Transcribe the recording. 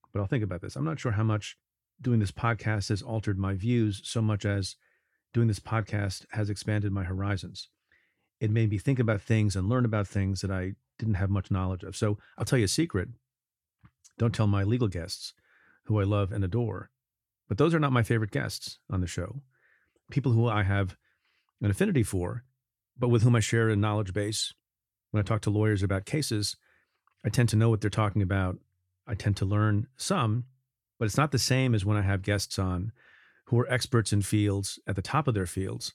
but I'll think about this. I'm not sure how much doing this podcast has altered my views so much as doing this podcast has expanded my horizons. It made me think about things and learn about things that I didn't have much knowledge of. So I'll tell you a secret don't tell my legal guests who I love and adore. But those are not my favorite guests on the show. People who I have an affinity for, but with whom I share a knowledge base. When I talk to lawyers about cases, I tend to know what they're talking about. I tend to learn some, but it's not the same as when I have guests on who are experts in fields at the top of their fields